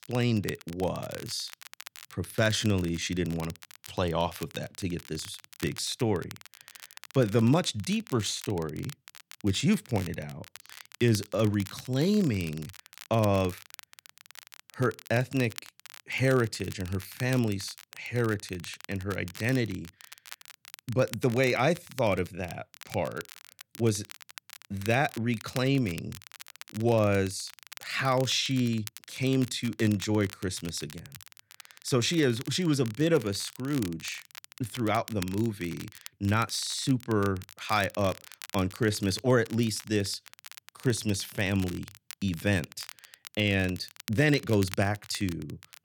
it was professionally, she didn't want to play off of that to get this big story. But the much deeper story, which you've pointed out, is a reclaiming of her ethnic heritage and her family's heritage and her identity but the way i thought of that part was that reclaiming was how she came to enjoy christmas again so she is she was a bit of a scrooge throughout the movie not super high up on christmas or at least this Christmas family event and then it goes back to